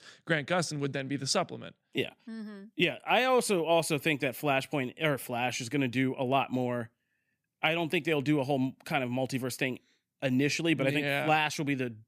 Grant Gustin would then be the supplement. Yeah. Mm-hmm. Yeah. I also, also think that flashpoint or flash is going to do a lot more. I don't think they'll do a whole kind of multiverse thing initially, but I think yeah. flash will be the